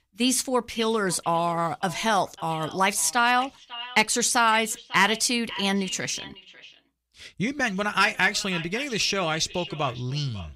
These four pillars are of health: are lifestyle, exercise, attitude, and nutrition. You meant when I actually, in the beginning of the show, I spoke about lean,